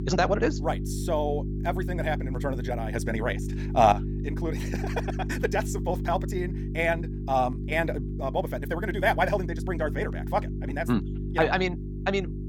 Isn't that what it is? Right. So everything that happened in Return of the Jedi has been erased, uh, including the deaths of both Palpatine and um, and uh, uh, Boba Fett. And if they were going to do that, why the hell didn't they just bring Darth Vader back? Fuck it. I mean, that's. Mm-hmm. Yeah. You know... I, I mean, I mean